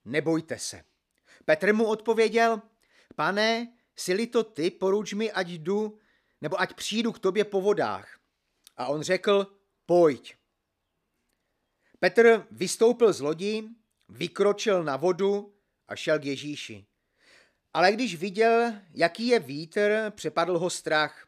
nebojte se. Petr mu odpověděl, pane, si to ty, poruč mi, ať jdu, nebo ať přijdu k tobě po vodách. A on řekl, pojď. Petr vystoupil z lodí, vykročil na vodu a šel k Ježíši. Ale když viděl, jaký je vítr, přepadl ho strach,